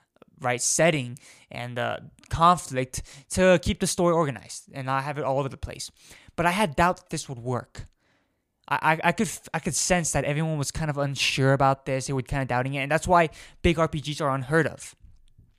right, setting and uh, conflict to keep the story organized and not have it all over the place. But I had doubt that this would work. I-, I-, I, could f- I could sense that everyone was kind of unsure about this, they were kind of doubting it, and that's why big RPGs are unheard of.